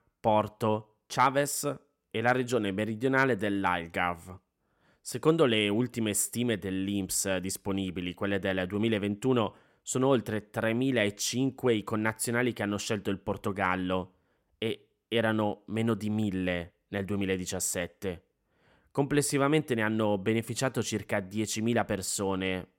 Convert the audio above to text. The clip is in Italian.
Porto, Chaves e la regione meridionale dell'Algav. Secondo le ultime stime dell'Inps disponibili, quelle del 2021, sono oltre 3.500 i connazionali che hanno scelto il Portogallo, e erano meno di 1.000 nel 2017 complessivamente ne hanno beneficiato circa 10.000 persone,